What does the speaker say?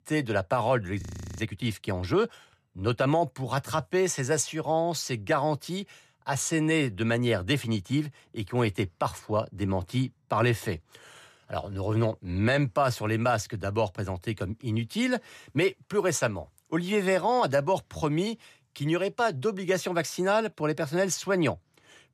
de la parole de l'exécutif qui est en jeu, notamment pour attraper ces assurances, ces garanties, assénées de manière définitive et qui ont été parfois démenties par les faits. Alors, ne revenons même pas sur les masques d'abord présentés comme inutiles, mais plus récemment, Olivier Véran a d'abord promis qu'il n'y aurait pas d'obligation vaccinale pour les personnels soignants,